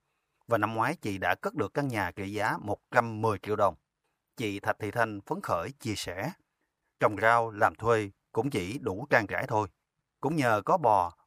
Và năm ngoái, chị đã cất được căn nhà trị giá 110 triệu đồng. Chị Thạch Thị Thanh phấn khởi chia sẻ. Trồng rau, làm thuê, cũng chỉ đủ trang trải thôi. Cũng nhờ có bò